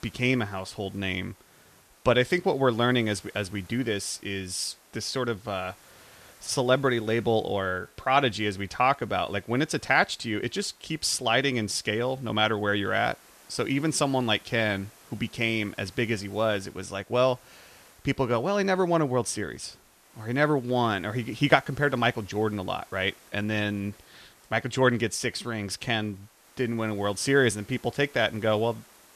became a household name. But I think what we're learning as we as we do this is this sort of uh Celebrity label or prodigy, as we talk about, like when it's attached to you, it just keeps sliding in scale no matter where you're at. So, even someone like Ken, who became as big as he was, it was like, well, people go, well, he never won a World Series or he never won or he, he got compared to Michael Jordan a lot, right? And then Michael Jordan gets six rings. Ken didn't win a World Series. And people take that and go, well,